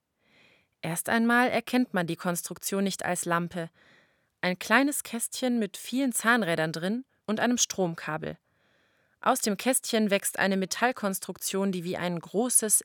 Erst einmal erkennt man die Konstruktion nicht als Lampe. Ein kleines Kästchen mit vielen Zahnrädern drin und einem Stromkabel. Aus dem Kästchen wächst eine Metallkonstruktion, die wie ein großes